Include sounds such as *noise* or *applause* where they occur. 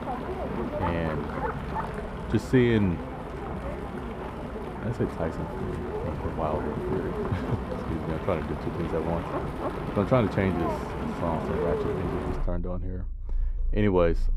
And just seeing, did I say Tyson Fury? I mean, Wilder and Fury. *laughs* Excuse me, I'm trying to do two things at once. I'm trying to change this song. Some ratchet music just turned on here. Anyways,